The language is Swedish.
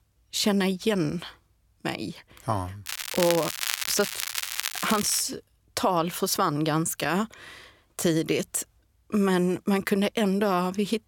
känna igen mig. Mm. Och, så att Hans tal försvann ganska tidigt, men man kunde ändå, vi